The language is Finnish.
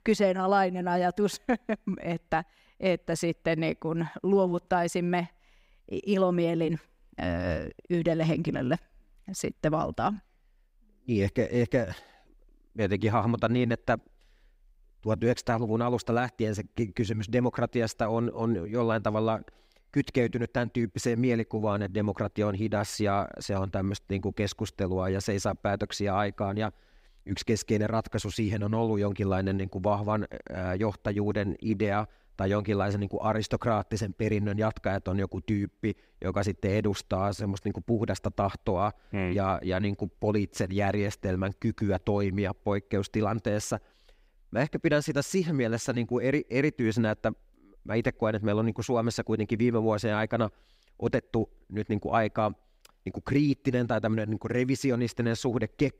kyseenalainen ajatus, että, että sitten niin luovuttaisimme ilomielin yhdelle henkilölle sitten valtaa. Ei ehkä, ehkä, jotenkin hahmota niin, että 1900-luvun alusta lähtien se kysymys demokratiasta on, on jollain tavalla kytkeytynyt tämän tyyppiseen mielikuvaan, että demokratia on hidas ja se on tämmöistä niin kuin keskustelua ja se ei saa päätöksiä aikaan. Ja yksi keskeinen ratkaisu siihen on ollut jonkinlainen niin kuin vahvan ää, johtajuuden idea tai jonkinlaisen niin aristokraattisen perinnön jatkajat on joku tyyppi, joka sitten edustaa semmoista niin kuin puhdasta tahtoa hmm. ja, ja niin poliittisen järjestelmän kykyä toimia poikkeustilanteessa. Mä ehkä pidän sitä siihen mielessä niin kuin eri, erityisenä, että Mä itse koen, että meillä on Suomessa kuitenkin viime vuosien aikana otettu nyt aika kriittinen tai tämmöinen revisionistinen suhde